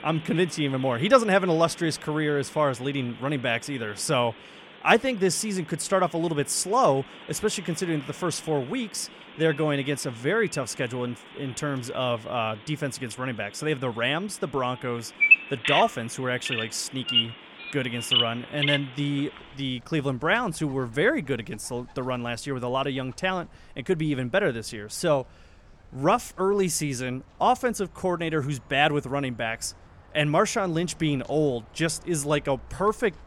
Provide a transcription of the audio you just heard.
I'm convincing you even more. He doesn't have an illustrious career as far as leading running backs either. So, I think this season could start off a little bit slow, especially considering the first four weeks they're going against a very tough schedule in in terms of uh, defense against running backs. So they have the Rams, the Broncos, the Dolphins, who are actually like sneaky good against the run, and then the the Cleveland Browns, who were very good against the run last year with a lot of young talent and could be even better this year. So. Rough early season, offensive coordinator who's bad with running backs, and Marshawn Lynch being old just is like a perfect,